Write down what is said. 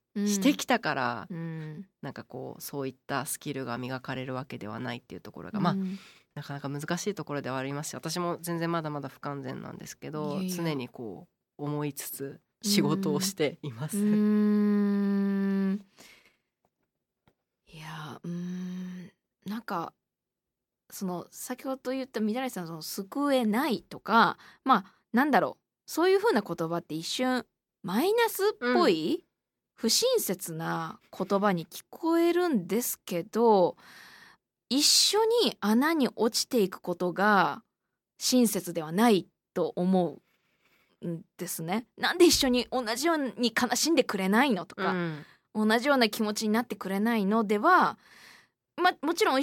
してきたから、うん、なんかこうそういったスキルが磨かれるわけではないっていうところが、うん、まあなかなか難しいところではありますし私も全然まだまだ不完全なんですけどいえいえ常にこう。思いつつ仕事をしていますうん,うーんいやうーん何かその先ほど言った御習志さんの「救えない」とかまあなんだろうそういう風な言葉って一瞬マイナスっぽい、うん、不親切な言葉に聞こえるんですけど一緒に穴に落ちていくことが親切ではないと思う。ですね、なんで一緒に同じように悲しんでくれないのとか、うん、同じような気持ちになってくれないのでは、ま、もちろん